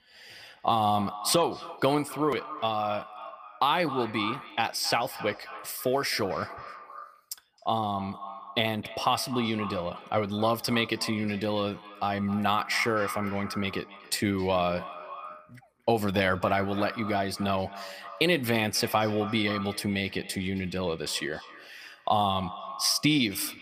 Um, so going through it, uh, I will be at Southwick for sure um and possibly Unadilla. I would love to make it to Unadilla. I'm not sure if I'm going to make it to uh over there, but I will let you guys know in advance if I will be able to make it to Unadilla this year. Um Steve